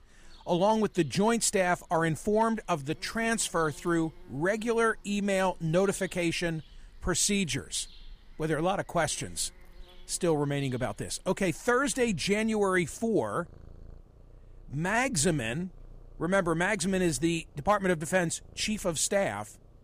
along with the joint staff, are informed of the transfer through regular email notification procedures. Well, there are a lot of questions still remaining about this. Okay, Thursday, January four. Magriman, remember Magriman is the Department of Defense Chief of Staff